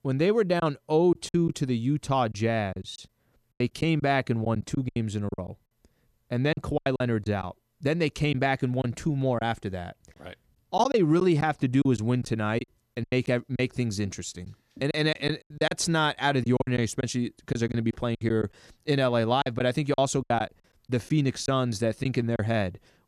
when they were down 0-2 to the Utah Jazz, they came back and won two games in a row. And then Kawhi Leonard's out. Then they came back and won two more after that. Right. All they really have to do is win tonight. And make make things interesting, and and and that's not out of the ordinary, especially because they're going to be playing here in LA Live. But I think you also got the Phoenix Suns that think in their head: